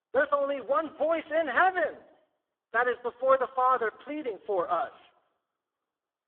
There's only one voice in heaven that is before the Father pleading for us.